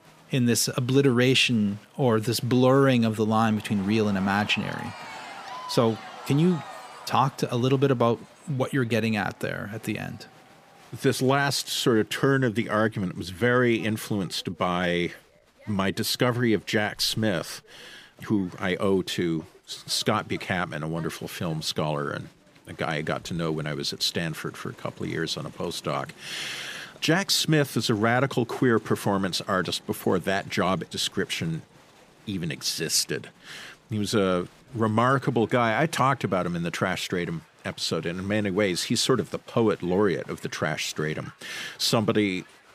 in this obliteration or this blurring of the line between real and imaginary so can you talk to a little bit about what you're getting at there at the end this last sort of turn of the argument was very influenced by my discovery of Jack Smith who I owe to Scott Buchanan a wonderful film scholar and a guy I got to know when I was at Stanford for a couple of years on a postdoc. Jack Smith is a radical queer performance artist before that job description even existed. He was a remarkable guy. I talked about him in the Trash Stratum episode, and in many ways, he's sort of the poet laureate of the Trash Stratum, somebody